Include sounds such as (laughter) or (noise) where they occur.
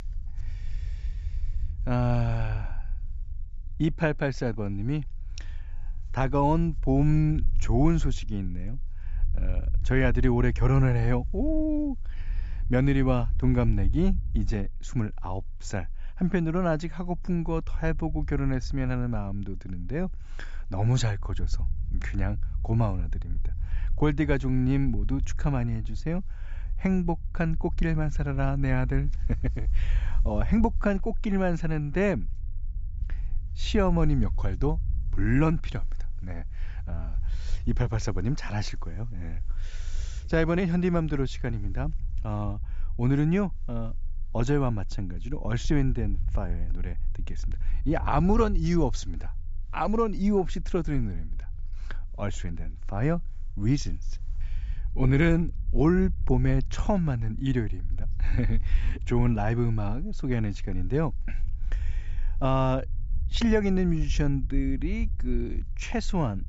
아, 2884번님이 다가온 봄 좋은 소식이 있네요 아, 저희 아들이 올해 결혼을 해요 오! 며느리와 동갑내기 이제 29살 한편으로는 아직 하고픈 거더 해보고 결혼했으면 하는 마음도 드는데요 너무 잘 커져서 그냥 고마운 아들입니다 골디가족님 모두 축하 많이 해주세요 행복한 꽃길만 살아라 내 아들. (laughs) 어, 행복한 꽃길만 사는데 시어머니 역할도 물론 필요합니다. 네. 아, 어, 이팔팔사부님 잘 하실 거예요. 네. 자, 이번엔 현디맘들 시간입니다. 어, 오늘은요. 어, 어제와 마찬가지로 얼스윈덴 파이어의 노래 듣겠습니다. 이 아무런 이유 없습니다. 아무런 이유 없이 틀어 드리는 노래입니다. 얼스윈덴 파이어 o 즌스 오늘은 올 봄에 처음 맞는 일요일입니다 (laughs) 좋은 라이브 음악 소개하는 시간인데요 아, 실력 있는 뮤지션들이 그~ 최소한